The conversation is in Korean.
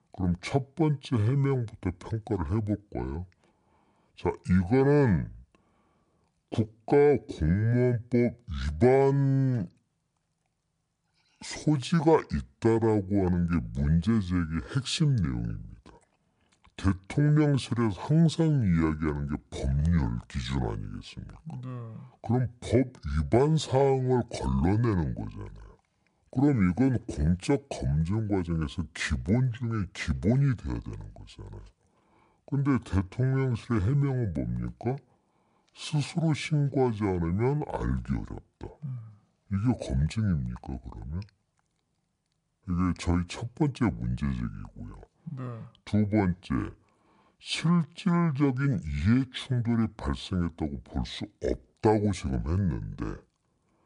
그럼 첫 번째 해명부터 평가를 해볼 거요 자, 이거는 국가 공무원법 위반. 소지가 있다라고 하는 게 문제제기 핵심 내용입니다. 대통령실에서 항상 이야기하는 게 법률 기준 아니겠습니까? 네. 그럼 법 위반 사항을 걸러내는 거잖아요. 그럼 이건 공적 검증 과정에서 기본 중에 기본이 되어야 되는 거잖아요. 그런데 대통령실의 해명은 뭡니까? 스스로 신고하지 않으면 알기 어렵다. 음. 이게 검증입니까? 그러면 이게 저희 첫 번째 문제제기고요. 네. 두 번째 실질적인 이해 충돌이 발생했다고 볼수 없다고 지금 했는데.